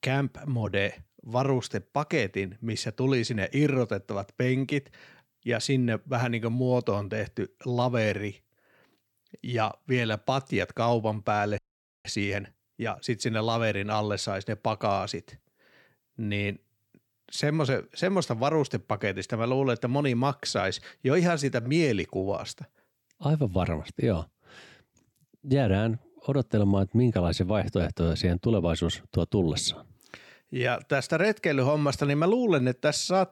Camp Mode varustepaketin, missä tulisi ne irrotettavat penkit ja sinne vähän niin kuin muotoon tehty laveri ja vielä patjat kaupan päälle siihen ja sitten sinne laverin alle saisi ne pakasit, niin semmose, semmoista varustepaketista mä luulen, että moni maksaisi jo ihan sitä mielikuvasta. Aivan varmasti, joo. Jäädään odottelemaan, että minkälaisia vaihtoehtoja siihen tulevaisuus tuo tullessaan. Ja tästä retkeilyhommasta, niin mä luulen, että tässä